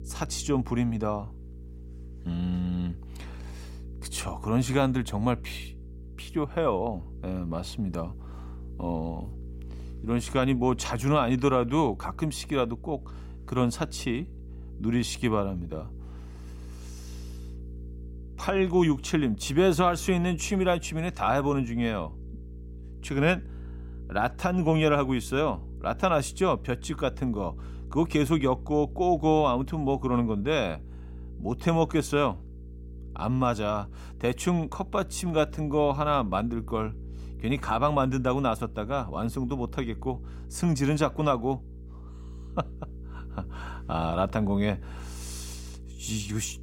사치 좀 부립니다. 음 그쵸 그런 시간들 정말 피 필요해요. 네, 맞습니다 어, 이런 시간이 뭐 자주는 아니더라도 가끔씩이라도 꼭 그런 사치 누리시기 바랍니다 8967님 집에서 할수 있는 취미란 취미는다 해보는 중이에요 최근엔 라탄 공예를 하고 있어요 라탄 아시죠? 볏짚 같은 거 그거 계속 엮고 꼬고 아무튼 뭐 그러는 건데 못 해먹겠어요 안 맞아. 대충 컵받침 같은 거 하나 만들 걸. 괜히 가방 만든다고 나섰다가 완성도 못 하겠고, 승질은 자꾸 나고. 아, 라탄공예. 이거